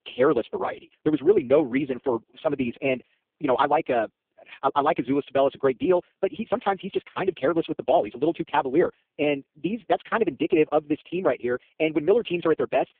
careless variety. There was really no reason for some of these. And, you know, I like uh I, I like Azulus Tabellus a great deal, but he sometimes he's just kind of careless with the ball. He's a little too cavalier and these that's kind of indicative of this team right here and when miller teams are at their best